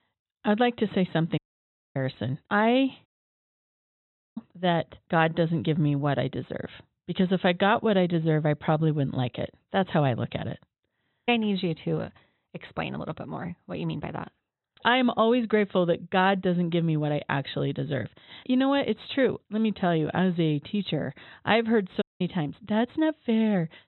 I'd like to say something comparison. I that God doesn't give me what I deserve because if I got what I deserve, I probably wouldn't like it. That's how I look at it. I need you to explain a little bit more what you mean by that. I am always grateful that God doesn't give me what I actually deserve. You know what? It's true. Let me tell you, as a teacher, I've heard so many times, that's not fair.